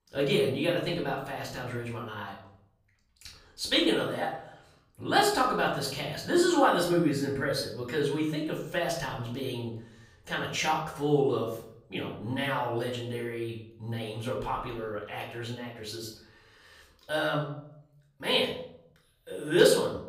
Again, you got to think about Fast Times, Ridgemont High. Speaking of that let's talk about this cast this is why this movie is impressive because we think of fast times being kind of chock full of you know now legendary names or popular actors and actresses um, man this one